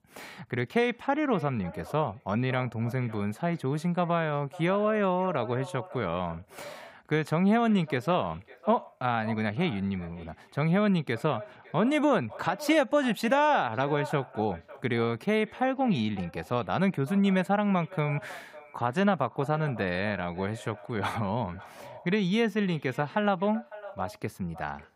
그리고 K8153 님께서, 언니랑 동생분 사이 좋으신가 봐요. 귀여워요. 라고 해주셨고요. 그 정혜원 님께서, 어 아, 아니구나 혜윤님구나 은 정혜원님께서 언니분 같이 예뻐집시다라고 해주셨고 그리고 K8021님께서 나는 교수님의 사랑만큼 과제나 받고 사는데라고 해주셨고요 그리고 이애슬님께서 한라봉